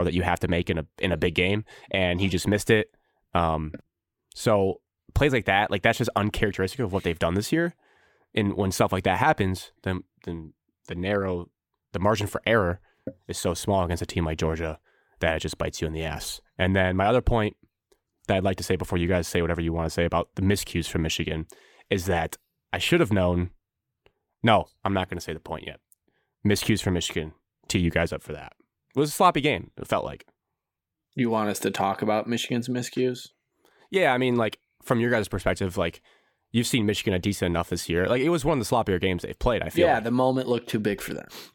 that you have to make in a in a big game, and he just missed it. Um, so plays like that, like that's just uncharacteristic of what they've done this year. And when stuff like that happens, then then the narrow the margin for error is so small against a team like Georgia that it just bites you in the ass. And then my other point that I'd like to say before you guys say whatever you want to say about the miscues from Michigan is that I should have known No, I'm not gonna say the point yet. Miscues from Michigan tee you guys up for that. It was a sloppy game, it felt like. You want us to talk about Michigan's miscues? Yeah, I mean like from your guys' perspective, like You've seen Michigan a decent enough this year. Like, it was one of the sloppier games they've played, I feel. Yeah, like. the moment looked too big for them. And